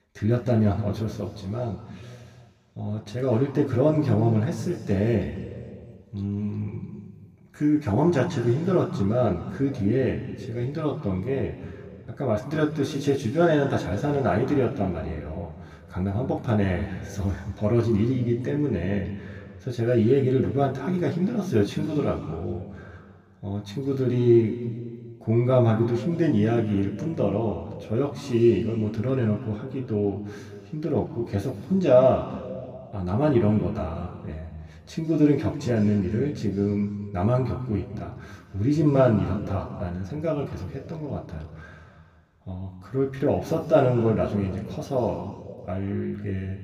들렸다면 어쩔 수 없지만 제가 어릴 때 그런 경험을 했을 때 음~ 그 경험 자체도 힘들었지만 그 뒤에 제가 힘들었던 게 아까 말씀드렸듯이 제 주변에는 다잘 사는 아이들이었단 말이에요 강남 한복판에서 벌어진 일이기 때문에 그래서 제가 이 얘기를 누구한테 하기가 힘들었어요 친구들하고 어, 친구들이 공감하기도 힘든 이야기일뿐더러 저 역시 이걸 뭐~ 드러내놓고 하기도 힘들었고 계속 혼자 아, 나만 이런 거다. 예. 친구들은 겪지 않는 일을 지금 나만 겪고 있다. 우리 집만 이렇다. 라는 생각을 계속 했던 것 같아요. 어, 그럴 필요 없었다는 걸 나중에 이제 커서 알게